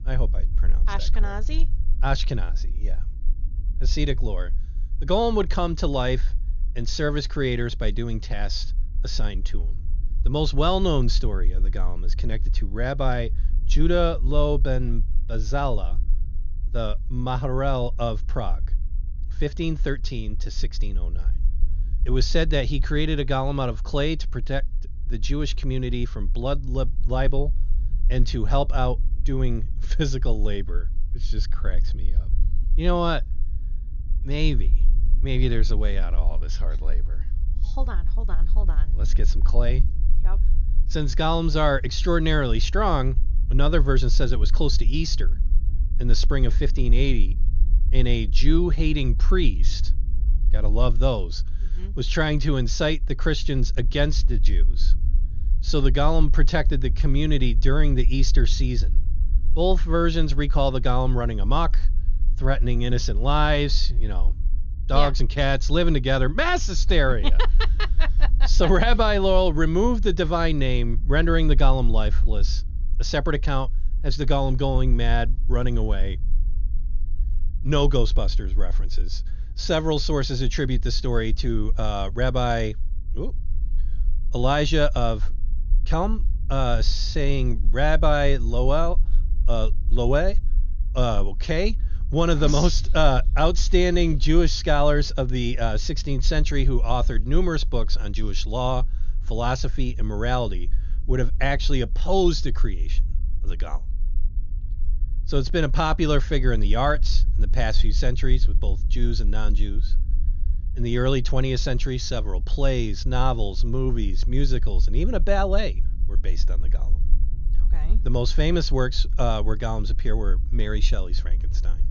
I hope I pronounced Ashkenazi? that Ashkenazi? Ashkenazi, yeah. Hasidic lore. The golem would come to life and serve his creators by doing tasks assigned to him. The most well-known story of the golem is connected to Rabbi Judah Lo Ben-Bazala, the Maharal of Prague, 1513 to 1609. It was said that he created a golem out of clay to protect the jewish community from blood li- libel and to help out doing physical labor which just cracks me up you know what maybe maybe there's a way out of all this hard labor hold on hold on hold on let's get some clay yep since golems are extraordinarily strong another version says it was close to easter in the spring of 1580 in a jew hating priest Gotta love those, mm-hmm. was trying to incite the Christians against the Jews. So the golem protected the community during the Easter season. Both versions recall the golem running amok, threatening innocent lives, you know, dogs yeah. and cats living together, mass hysteria. so Rabbi Laurel removed the divine name, rendering the golem lifeless. A separate account has the golem going mad, running away. No Ghostbusters references. Several sources attribute the story to uh, Rabbi ooh, Elijah of Kelm uh, saying, Rabbi Loewe, uh, uh, okay. one of the yes. most uh, outstanding Jewish scholars of the uh, 16th century who authored numerous books on Jewish law, philosophy, and morality, would have actually opposed the creation of the golem. So it's been a popular figure in the arts in the past few centuries, with both Jews and non-Jews. Mm-hmm. In the early 20th century, several plays, novels, movies, musicals, and even a ballet were based on the golem. Okay. The most famous works uh, where golems appear were Mary Shelley's Frankenstein,